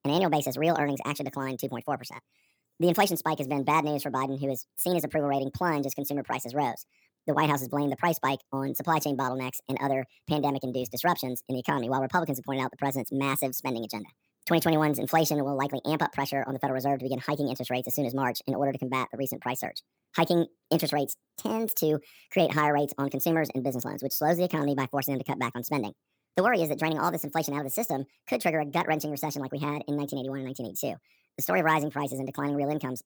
an annual basis real earnings actually declined 2.4% the inflation spike has been bad news for biden who has seen his approval rating plunge as consumer prices rose the white house has blamed the price spike on supply chain bottlenecks and other pandemic induced disruptions in the economy while republicans have pointed out the president's massive spending agenda 2021's inflation will likely amp up pressure on the federal reserve to begin hiking interest rates as soon as march in order to combat the recent price surge hiking interest rates tend to Create higher rates on consumers and business loans, which slows the economy by forcing them to cut back on spending. The worry is that draining all this inflation out of the system could trigger a gut wrenching recession like we had in 1981 and 1982. The story of rising prices and declining real incomes